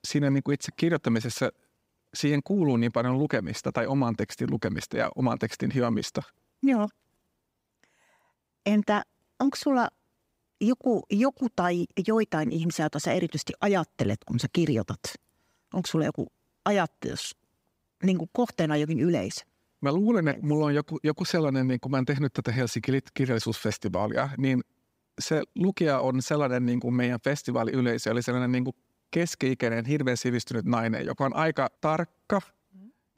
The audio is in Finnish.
siinä niin kuin itse kirjoittamisessa siihen kuuluu niin paljon lukemista tai oman tekstin lukemista ja oman tekstin hyömistä. Joo. Entä onko sulla joku, joku tai joitain ihmisiä, joita sä erityisesti ajattelet, kun sä kirjoitat, onko sulle joku ajatus niin kohteena jokin yleisö? Mä luulen, että mulla on joku, joku sellainen, niin kun mä en tehnyt tätä helsinki kirjallisuusfestivaalia, niin se lukija on sellainen niin kuin meidän festivaaliyleisö, eli sellainen niin kuin keski-ikäinen, hirveän sivistynyt nainen, joka on aika tarkka.